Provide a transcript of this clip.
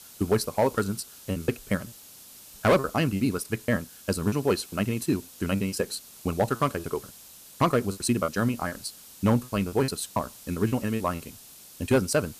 who voiced the hall of presidents and vic perrin however imdb lists vic perrin as the original voice from 1982 through 1986 when walter cronkite took over. Cronkite was preceded by Jeremy Irons, known for playing the voice of Scar in the original animated Lion King. In 2007,